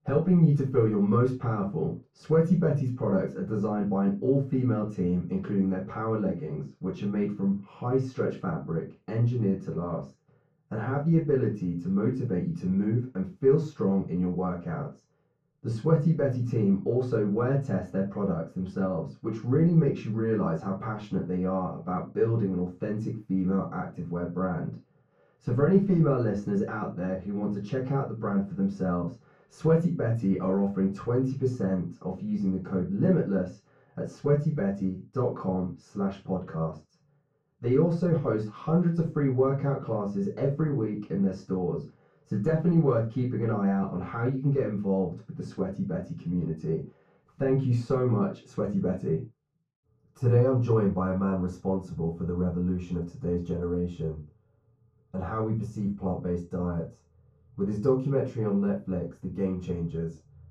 Helping you to feel your most powerful, Sweaty Betty's products are designed by an all female team, including their power leggings, which are made from high stretch fabric engineered to last and have the ability to motivate you to move and feel strong in your workouts the sweaty betty team also wear test their products themselves which really makes you realize how passionate they are about building an authentic female activewear brand so for any female listeners out there who want to check out the brand for themselves sweaty betty are offering 20% off using the code limitless at sweatybetty.com slash podcasts they also host hundreds of free workout classes every week in their stores. So, definitely worth keeping an eye out on how you can get involved with the Sweaty Betty community. Thank you so much, Sweaty Betty. Today, I'm joined by a man responsible for the revolution of today's generation and how we perceive plant based diets. With his documentary on Netflix, The Game Changers,